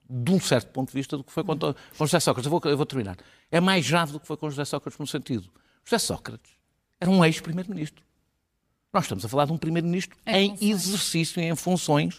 de um certo ponto de vista, do que foi quando com, com José Sócrates. Eu vou, eu vou terminar. É mais grave do que foi com José Sócrates no sentido. José Sócrates era um ex primeiro-ministro. Nós estamos a falar de um primeiro-ministro em, em exercício em funções